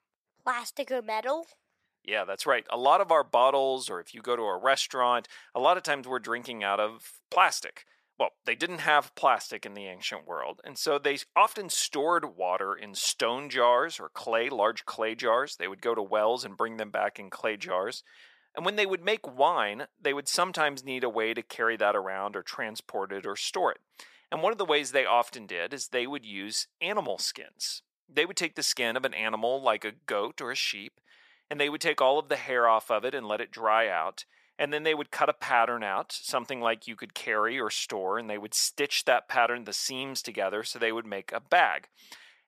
Plastic or metal. Yeah, that's right. A lot of our bottles, or if you go to a restaurant, a lot of times we're drinking out of plastic. Well, they didn't have plastic in the ancient world. And so they often stored water in stone jars or clay, large clay jars. They would go to wells and bring them back in clay jars. And when they would make wine, they would sometimes need a way to carry that around or transport it or store it. And one of the ways they often did is they would use animal skins. They would take the skin of an animal like a goat or a sheep. And they would take all of the hair off of it and let it dry out. And then they would cut a pattern out, something like you could carry or store. And they would stitch that pattern, the seams together, so they would make a bag.